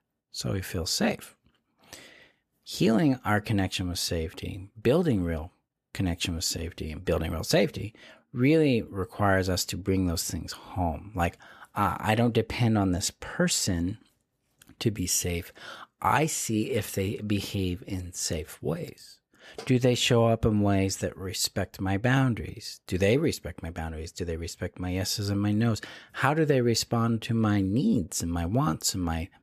so we feel safe. Healing our connection with safety, building real connection with safety, and building real safety really requires us to bring those things home. Like, uh, I don't depend on this person to be safe. I see if they behave in safe ways. Do they show up in ways that respect my boundaries? Do they respect my boundaries? Do they respect my yeses and my noes? How do they respond to my needs and my wants and my